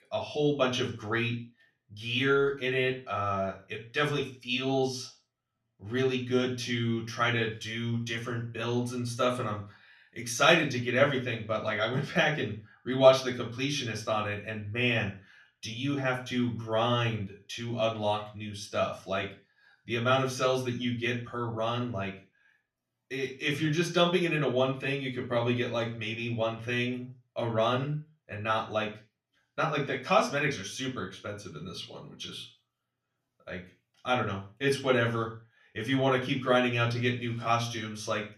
a whole bunch of great gear in it uh it definitely feels really good to try to do different builds and stuff and I'm excited to get everything but like I went back and rewatched the completionist on it and man do you have to grind to unlock new stuff like the amount of cells that you get per run like if you're just dumping it into one thing you could probably get like maybe one thing a run and not like not like the cosmetics are super expensive in this one which is like I don't know it's whatever if you want to keep grinding out to get new costumes, like